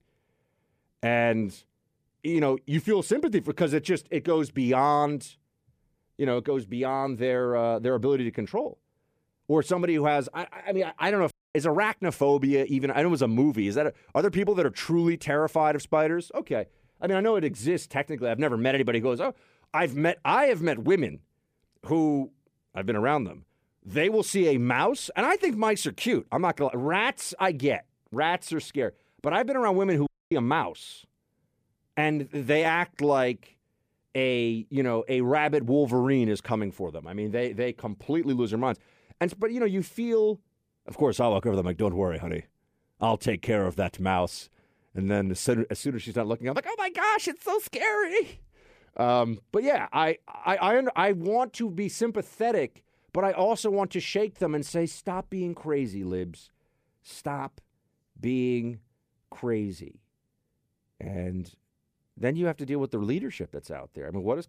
and you know, you feel sympathy for because it just it goes beyond, you know, it goes beyond their uh, their ability to control. Or somebody who has, I, I mean, I, I don't know is arachnophobia even. I know it was a movie. Is that other people that are truly terrified of spiders? Okay, I mean, I know it exists technically. I've never met anybody who goes. Oh, I've met. I have met women who I've been around them. They will see a mouse, and I think mice are cute. I'm not gonna rats. I get rats are scared, but I've been around women who see a mouse and they act like a you know a rabbit wolverine is coming for them i mean they they completely lose their minds and but you know you feel of course i walk over them like don't worry honey i'll take care of that mouse and then as soon as, soon as she's not looking i'm like oh my gosh it's so scary um, but yeah i i i i want to be sympathetic but i also want to shake them and say stop being crazy libs stop being crazy and then you have to deal with the leadership that's out there. I mean, what is